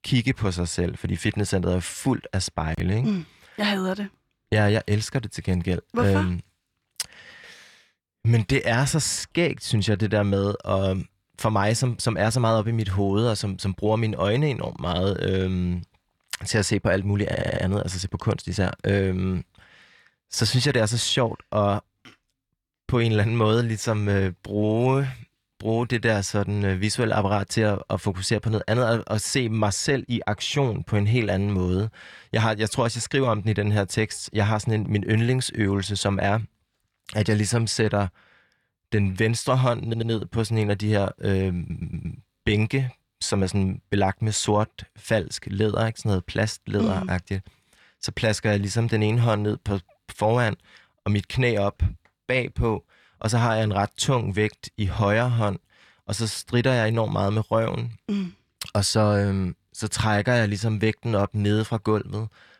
kigge på sig selv, fordi fitnesscenter er fuldt af spejling. Mm, jeg hedder det. Ja, jeg elsker det til gengæld. Hvorfor? Øhm, men det er så skægt, synes jeg det der med. Og for mig, som, som er så meget op i mit hoved og som, som bruger mine øjne enormt meget øhm, til at se på alt muligt andet altså at se på kunst især, øhm, så synes jeg det er så sjovt at på en eller anden måde ligesom, øh, bruge, bruge det der sådan, øh, visuelle apparat til at, at fokusere på noget andet, og se mig selv i aktion på en helt anden måde. Jeg, har, jeg tror også, jeg skriver om den i den her tekst. Jeg har sådan en min yndlingsøvelse, som er, at jeg ligesom sætter den venstre hånd ned på sådan en af de her øh, bænke, som er sådan belagt med sort falsk læder, sådan noget Så plasker jeg ligesom den ene hånd ned på foran, og mit knæ op bagpå, og så har jeg en ret tung vægt i højre hånd, og så strider jeg enormt meget med røven. Mm. Og så, øh, så trækker jeg ligesom vægten op nede fra gulvet,